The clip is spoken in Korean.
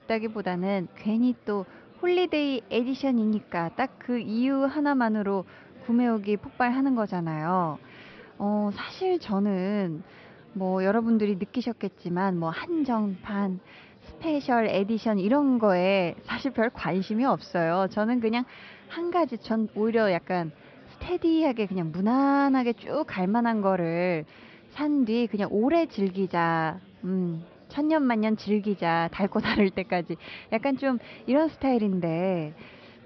괜히 또 홀리데이 에디션이니까 딱그 이유 하나만으로 구매욕이 폭발하는 거잖아요. 어, 사실 저는 뭐 여러분들이 느끼셨겠지만 뭐 한정판, 스페셜 에디션 이런 거에 사실 별 관심이 없어요. 저는 그냥 한 가지 전 오히려 약간 스테디하게 그냥 무난하게 쭉갈 만한 거를 산뒤 그냥 오래 즐기자. 음, 천년만년 즐기자, 달고 다를 때까지. 약간 좀 이런 스타일인데,